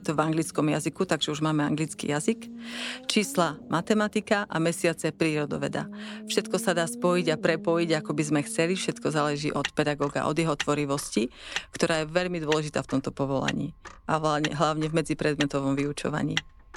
to v anglickom jazyku, takže už máme anglický jazyk, čísla matematika a mesiace prírodoveda. Všetko sa dá spojiť a prepojiť, ako by sme chceli, všetko záleží od pedagóga, od jeho tvorivosti, ktorá je veľmi dôležitá v tomto povolaní a hlavne v medzipredmetovom vyučovaní.